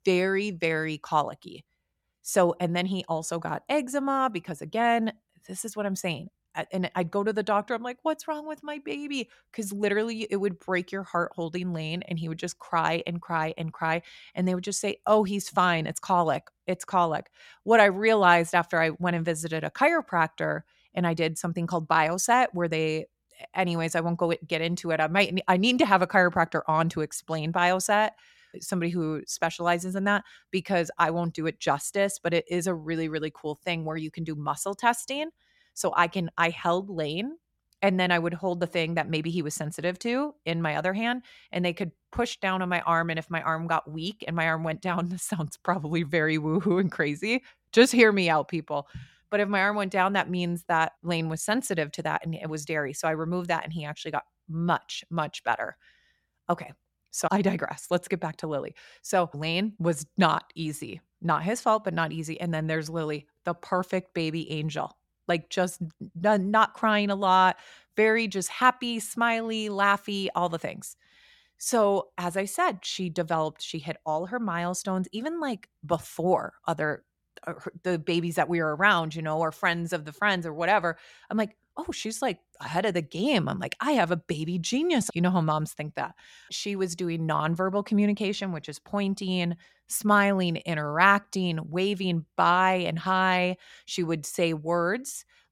very, very colicky. So, and then he also got eczema because, again, this is what i'm saying and i'd go to the doctor i'm like what's wrong with my baby because literally it would break your heart holding lane and he would just cry and cry and cry and they would just say oh he's fine it's colic it's colic what i realized after i went and visited a chiropractor and i did something called bioset where they anyways i won't go get into it i might i need to have a chiropractor on to explain bioset Somebody who specializes in that because I won't do it justice, but it is a really, really cool thing where you can do muscle testing. So I can, I held Lane and then I would hold the thing that maybe he was sensitive to in my other hand and they could push down on my arm. And if my arm got weak and my arm went down, this sounds probably very woohoo and crazy. Just hear me out, people. But if my arm went down, that means that Lane was sensitive to that and it was dairy. So I removed that and he actually got much, much better. Okay so i digress let's get back to lily so lane was not easy not his fault but not easy and then there's lily the perfect baby angel like just not crying a lot very just happy smiley laughy all the things so as i said she developed she hit all her milestones even like before other the babies that we were around you know or friends of the friends or whatever i'm like Oh, she's like ahead of the game. I'm like, I have a baby genius. You know how moms think that she was doing nonverbal communication, which is pointing, smiling, interacting, waving bye and hi. She would say words